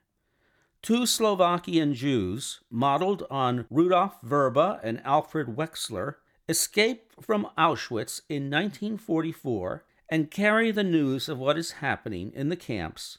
two slovakian jews, modeled on rudolf verba and alfred wexler, escape from auschwitz in 1944 and carry the news of what is happening in the camps